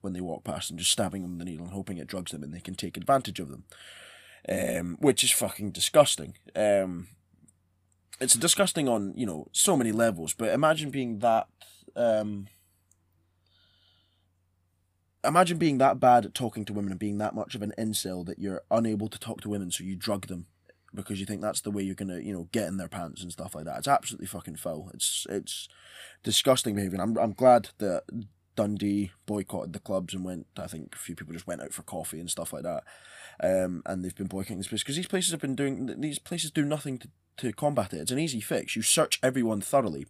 when they walk past and just stabbing them in the needle and hoping it drugs them and they can take advantage of them. Um, which is fucking disgusting. Um, it's disgusting on, you know, so many levels. But imagine being that um, imagine being that bad at talking to women and being that much of an incel that you're unable to talk to women so you drug them because you think that's the way you're gonna, you know, get in their pants and stuff like that. It's absolutely fucking foul. It's it's disgusting behaviour. I'm, I'm glad that Dundee boycotted the clubs and went I think a few people just went out for coffee and stuff like that. Um, and they've been boycotting this place. Because these places have been doing these places do nothing to to combat it. It's an easy fix. You search everyone thoroughly,